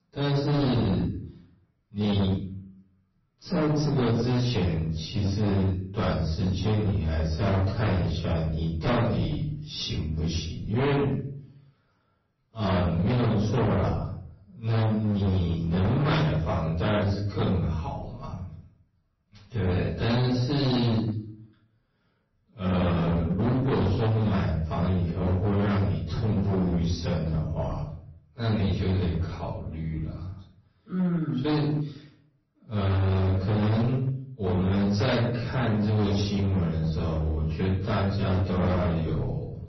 但是你在这个之前，其实短时间你还是要看一下你到底行不行，因为啊、呃，没有错啦。那你能买房当然是更好嘛，对不对？但是。呃，如果说买房以后会让你痛不欲生的话，那你就得考虑了。嗯，所以呃，可能我们在看这个新闻的时候，我觉得大家都要有